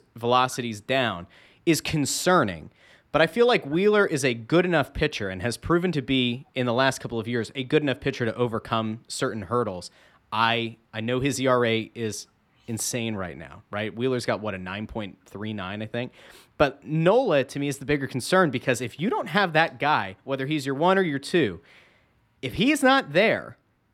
velocity's down is concerning. But I feel like Wheeler is a good enough pitcher and has proven to be in the last couple of years a good enough pitcher to overcome certain hurdles. I I know his ERA is Insane right now, right? Wheeler's got what, a 9.39, I think. But Nola, to me, is the bigger concern because if you don't have that guy, whether he's your one or your two, if he's not there,